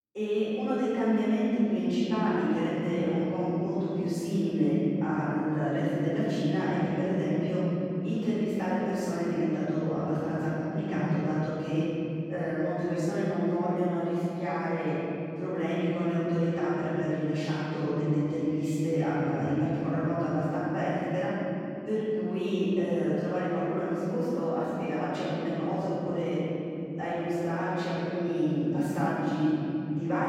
e uno dei cambiamenti principali che rende Hong Kong molto più simile al resto della Cina è che per esempio intervistare persone è diventato abbastanza complicato dato che eh, molte persone non vogliono rischiare problemi con le autorità per aver rilasciato delle interviste, alla, in particolar modo alla stampa estera. Per cui, eh, trovare qualcuno disposto a spiegarci alcune cose oppure a illustrarci alcuni passaggi di